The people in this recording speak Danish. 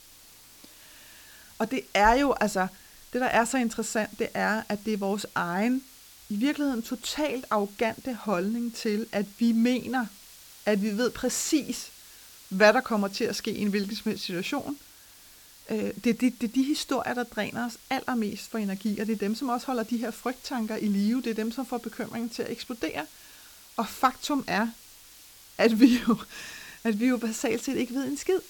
Og det er jo, altså, det, der er så interessant, det er, at det er vores egen, i virkeligheden, totalt arrogante holdning til, at vi mener, at vi ved præcis, hvad der kommer til at ske i en hvilken som helst situation. Øh, det, det, det er de historier, der dræner os allermest for energi, og det er dem, som også holder de her frygttanker i live. Det er dem, som får bekymringen til at eksplodere. Og faktum er, at vi jo, at vi jo basalt set ikke ved en skid.